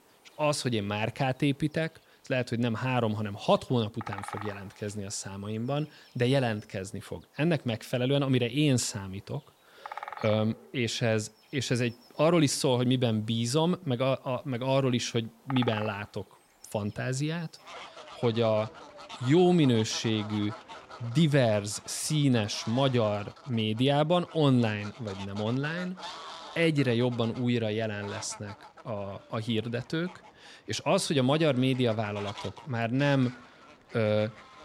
Az, hogy én márkát építek, lehet, hogy nem három, hanem hat hónap után fog jelentkezni a számaimban, de jelentkezni fog. Ennek megfelelően, amire én számítok. És ez, és ez egy arról is szól, hogy miben bízom, meg, a, a, meg arról is, hogy miben látok fantáziát, hogy a jó minőségű, divers színes magyar médiában, online vagy nem online, egyre jobban újra jelen lesznek. A, a hirdetők, és az, hogy a magyar médiavállalatok már nem ö,